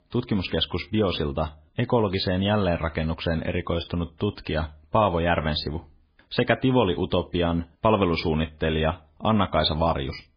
Tutkimuskeskus Biosilta ekologiseen jälleenrakennukseen erikoistunut tutkija Paavo Järvensivu sekä Tivoli Utopian palvelusuunnittelija Annakaisa Varjus.